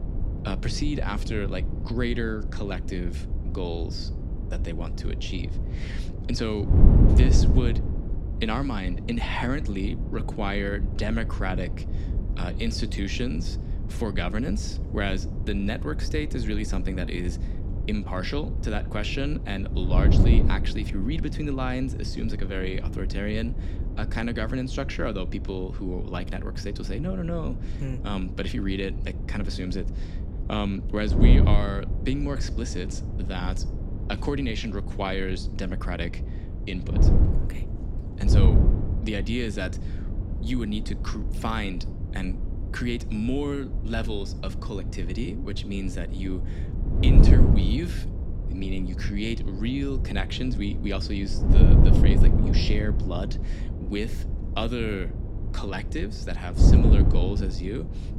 proceed after like greater collective. Goals that they want to achieve, and so this would, in our mind, inherently require democratic uh, institutions for governance. Whereas the network state is really something that is impartial to that question, and largely, actually, if you read between the lines, assumes like a very authoritarian uh, kind of governance structure. Although people who like network states will say, "No, no, no," hmm. um, but if you read it, it kind of assumes it. Um, whereas we are being more explicit that a coordination requires democratic input, okay, and so the idea is that you would need to cr- find and create more levels of collectivity, which means that you interweave, meaning you create real connections. We we also use the the phrase like you share blood with other. Collectives that have similar goals as you